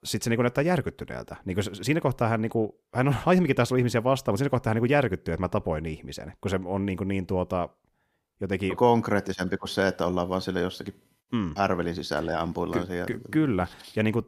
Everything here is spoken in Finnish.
sitten se niinku näyttää järkyttyneeltä. Niin siinä kohtaa hän, niinku, hän on aiemminkin taas ollut ihmisiä vastaan, mutta siinä kohtaa hän niinku järkyttyy, että mä tapoin ihmisen, kun se on niin, niin tuota, jotenkin... No konkreettisempi kuin se, että ollaan vaan siellä jossakin mm. sisällä sisälle ja ampuillaan ky- ky- Kyllä, ja niinku,